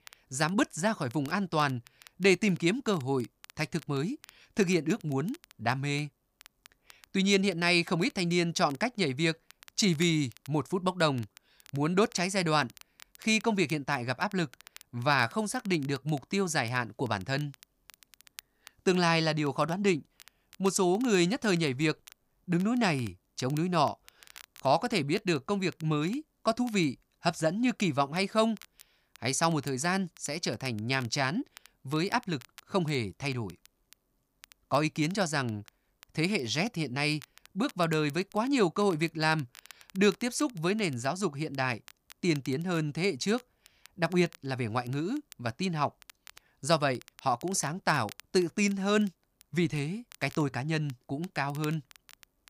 dám bứt ra khỏi vùng an toàn để tìm kiếm cơ hội, thách thức mới, thực hiện ước muốn, đam mê. Tuy nhiên hiện nay không ít thanh niên chọn cách nhảy việc chỉ vì một phút bốc đồng, muốn đốt cháy giai đoạn khi công việc hiện tại gặp áp lực và không xác định được mục tiêu dài hạn của bản thân. Tương lai là điều khó đoán định. Một số người nhất thời nhảy việc, đứng núi này, chống núi nọ, khó có thể biết được công việc mới có thú vị, hấp dẫn như kỳ vọng hay không? Hay sau một thời gian sẽ trở thành nhàm chán với áp lực không hề thay đổi? Có ý kiến cho rằng thế hệ Z hiện nay bước vào đời với quá nhiều cơ hội việc làm, được tiếp xúc với nền giáo dục hiện đại, tiên tiến hơn thế hệ trước, đặc biệt là về ngoại ngữ và tin học. Do vậy, họ cũng sáng tạo, tự tin hơn. Vì thế, cái tôi cá nhân cũng cao hơn.